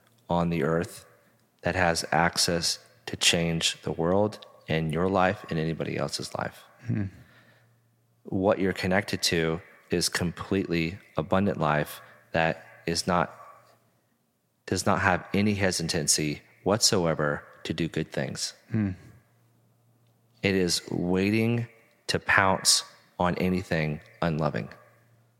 on the earth that has access to change the world and your life and anybody else's life. Hmm. What you're connected to is completely abundant life that is not does not have any hesitancy whatsoever to do good things. Hmm. It is waiting to pounce on anything unloving.